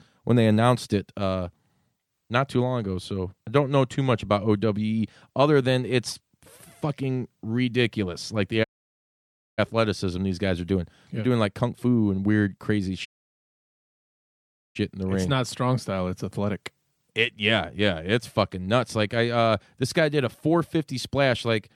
when they announced it uh, not too long ago, so I don't know too much about OWE other than it's fucking ridiculous like the athleticism these guys are doing. They're yeah. doing like kung fu and weird crazy shit in the ring. It's not strong style, it's athletic. It yeah, yeah, it's fucking nuts. Like I uh, this guy did a 450 splash like